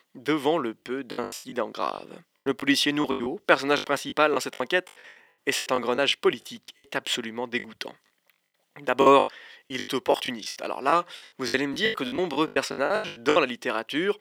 devant le peu d'incidents graves. Le policier Nouriot, personnage principal dans cette enquête, et cet engrenage politique est absolument dégoûtant. d'abord il est opportuniste alors là vous allez me dire que de nombreux personnages dans la littérature